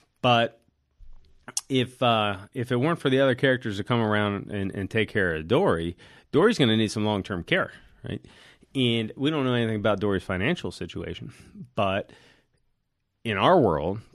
but. If uh, if it weren't for the other characters to come around and, and take care of Dory, Dory's going to need some long term care, right? And we don't know anything about Dory's financial situation, but in our world,